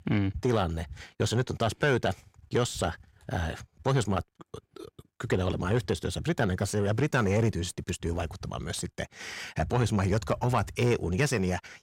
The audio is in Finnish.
jossa nyt on taas pöytä, jossa Pohjoismaat kykenevät olemaan yhteistyössä Britannian kanssa ja Britannia erityisesti pystyy vaikuttamaan myös sitten Pohjoismaihin, jotka ovat EUn jäseniä